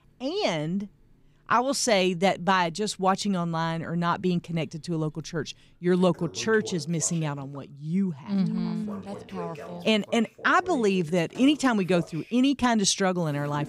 and I will say that by just watching online or not being connected to a local church, your local church is missing out on what you have mm-hmm. to offer that's yeah. powerful and and I believe that anytime we go through any kind of struggle in our